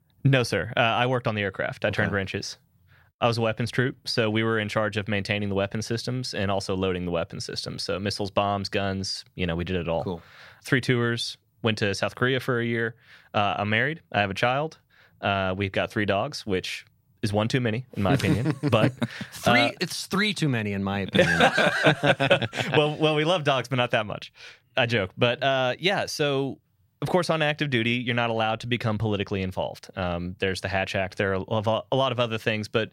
no, sir. Uh, i worked on the aircraft. i okay. turned wrenches. i was a weapons troop, so we were in charge of maintaining the weapon systems and also loading the weapon systems. so missiles, bombs, guns, you know, we did it all. Cool. three tours. went to south korea for a year. Uh, i'm married. i have a child. Uh, we've got three dogs, which. Is one too many, in my opinion, but three—it's uh, three too many, in my opinion. well, well, we love dogs, but not that much. I joke, but uh, yeah. So, of course, on active duty, you're not allowed to become politically involved. Um, there's the Hatch Act. There are a lot of other things, but